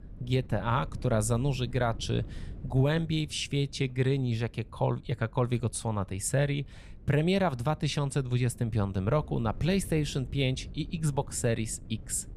GTA, która zanurzy graczy głębiej w świecie gry niż jakakolwiek odsłona tej serii, premiera w 2025 roku na PlayStation 5 i Xbox Series